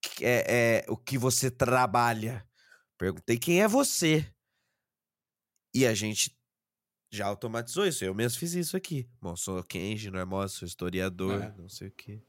que, é, é, o que você trabalha. Perguntei quem é você. E a gente... Já automatizou isso, eu mesmo fiz isso aqui. Bom, sou Kenji, não é moço, sou historiador, é. não sei o quê.